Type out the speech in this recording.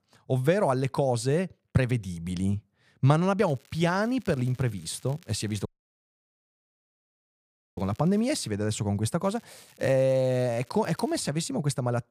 ovvero alle cose prevedibili. Ma non abbiamo piani per l'imprevisto. E si è visto con la pandemia e si vede adesso con questa cosa. È, co- è come se avessimo questa